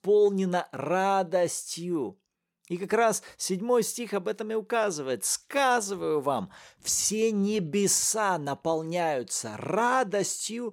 радостью. И как раз седьмой стих об этом и указывает, сказываю вам, все небеса наполняются радостью,